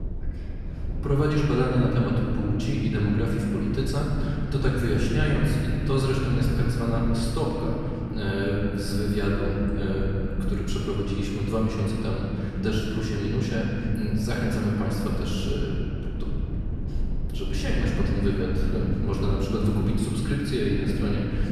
Tak. Prowadzisz badania na temat płci i demografii w polityce, to tak wyjaśniając, i to zresztą jest tak zwana stopka z wywiadu, który przeprowadziliśmy dwa miesiące temu, też w plusie minusie. Zachęcamy Państwa też, żeby sięgnąć po ten wywiad. Można na przykład wykupić subskrypcję i na stronie